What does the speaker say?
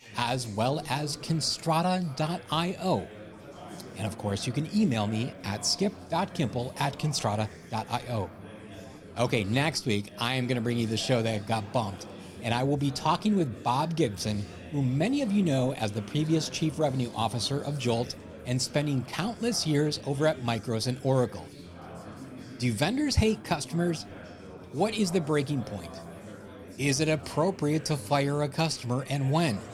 as well as Constrata.io. And of course, you can email me at skip.kimple at Kinstrata.io. Okay, next week I am going to bring you the show that got bumped, and I will be talking with Bob Gibson, who many of you know as the previous chief revenue officer of Jolt and spending countless years over at Micros and Oracle. Do vendors hate customers? What is the breaking point? Is it appropriate to fire a customer and when?